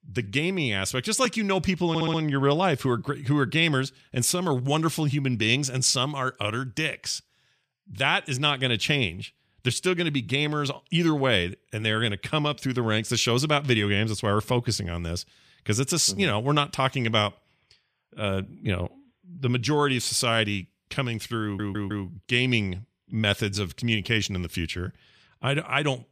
the gaming aspect just like you know people in your real life who are who are gamers and some are wonderful human beings and some are utter dicks that is not going to change there's still going to be gamers either way and they are going to come up through the ranks the shows about video games that's why we're focusing on this because it's a mm-hmm. you know we're not talking about uh you know the majority of society coming through gaming methods of communication in the future, I, I don't